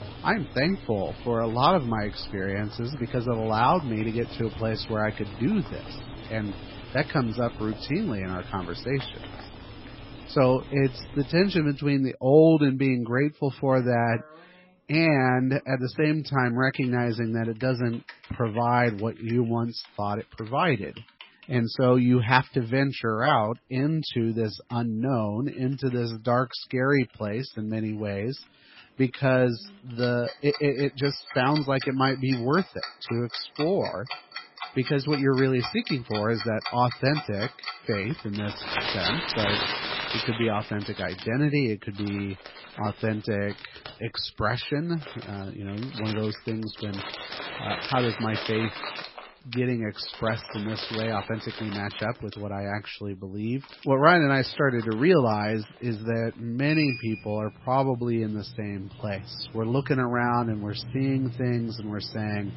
i'm thankful for a lot of my experiences because it allowed me to get to a place where i could do this and that comes up routinely in our conversations so it's the tension between the old and being grateful for that and at the same time recognizing that it doesn't provide what you once thought it provided and so you have to venture out into this unknown into this dark scary place in many ways because the it, it just sounds like it might be worth it to explore because what you're really seeking for is that authentic faith in this sense but it could be authentic identity it could be authentic expression uh, you know one of those things when uh, how does my faith Getting expressed in this way authentically match up with what I actually believe. What Ryan and I started to realize is that many people are probably in the same place. We're looking around and we're seeing things and we're saying